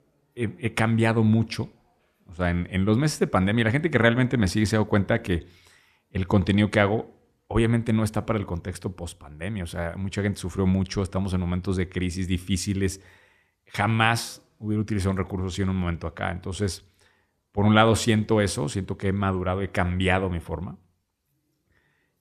he, he cambiado mucho. O sea, en, en los meses de pandemia, y la gente que realmente me sigue se ha dado cuenta que el contenido que hago... Obviamente no está para el contexto post-pandemia, o sea, mucha gente sufrió mucho, estamos en momentos de crisis difíciles, jamás hubiera utilizado un recurso así en un momento acá. Entonces, por un lado siento eso, siento que he madurado, he cambiado mi forma.